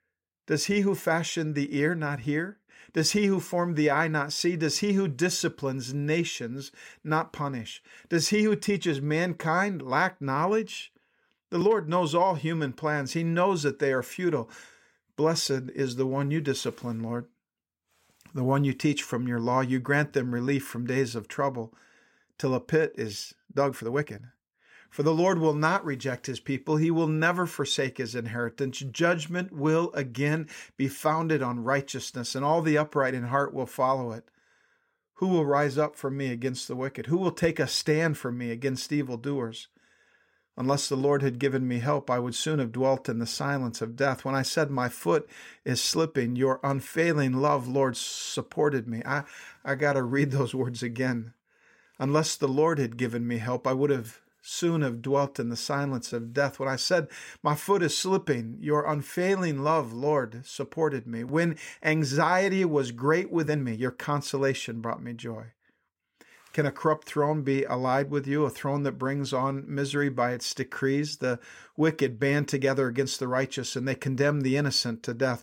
Does he who fashioned the ear not hear? Does he who formed the eye not see? Does he who disciplines nations not punish? Does he who teaches mankind lack knowledge? The Lord knows all human plans. He knows that they are futile. Blessed is the one you discipline, Lord. The one you teach from your law, you grant them relief from days of trouble till a pit is dug for the wicked. For the Lord will not reject his people. He will never forsake his inheritance. Judgment will again be founded on righteousness, and all the upright in heart will follow it. Who will rise up for me against the wicked? Who will take a stand for me against evildoers? Unless the Lord had given me help, I would soon have dwelt in the silence of death. When I said, My foot is slipping, your unfailing love, Lord, supported me. I, I got to read those words again. Unless the Lord had given me help, I would have soon have dwelt in the silence of death. When I said, My foot is slipping, your unfailing love, Lord, supported me. When anxiety was great within me, your consolation brought me joy. Can a corrupt throne be allied with you, a throne that brings on misery by its decrees? The wicked band together against the righteous and they condemn the innocent to death.